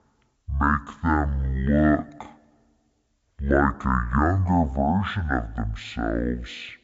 make them look like a younger version of themselves.